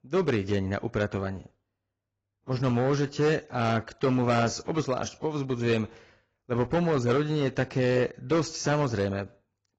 dobrý deň na upratovanie. Možno môžete a k tomu vás obzvlášť povzbudzujem, lebo pomôcť rodine je také dosť samozrejme.